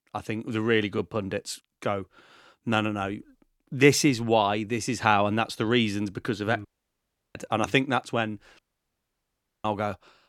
i think the really good pundits go no no no this is why this is how and that's the reasons because of mm. x and i think that's when and i'll go